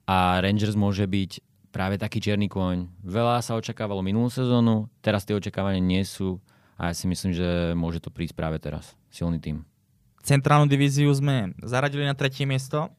a Rangers môže byť práve taký černý koň. Veľa sa očakávalo minulú sezónu, teraz tie očakávania nie sú a ja si myslím, že môže to prísť práve teraz. Silný tým. Centrálnu divíziu sme zaradili na 3. miesto.